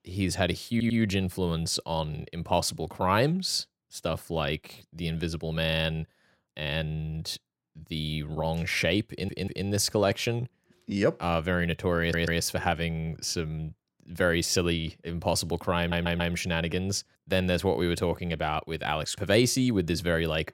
he's had a huge influence on impossible crimes stuff like the invisible man and the wrong shape in this collection yep uh, very notorious for having some very silly impossible crime shenanigans then there's what we were talking about with alex pavesi with this very like